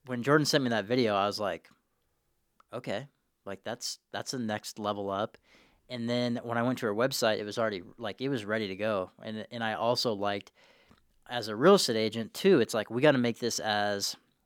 when Jordan sent me that video, I was like, Okay, like that's that's the next level up. And then when I went to her website, it was already like it was ready to go. And and I also liked as a real estate agent too, it's like we gotta make this as